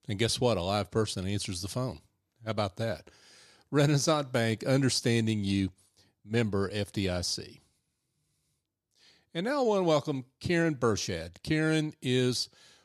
and guess what a live person answers the phone how about that renaissance bank understanding you member fdic and now i want to welcome karen burshad karen is